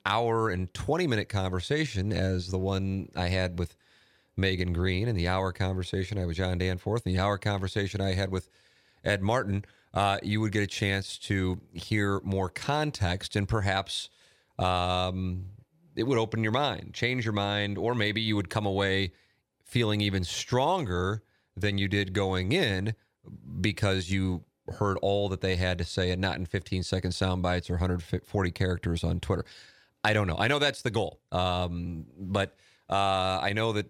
hour and twenty-minute conversation, as the one I had with Megan Green, and the hour conversation I was John Danforth, and the hour conversation I had with Ed Martin, uh, you would get a chance to hear more context, and perhaps um, it would open your mind, change your mind, or maybe you would come away feeling even stronger than you did going in because you. Heard all that they had to say, and not in 15 second sound bites or 140 characters on Twitter. I don't know. I know that's the goal, um, but uh, I know that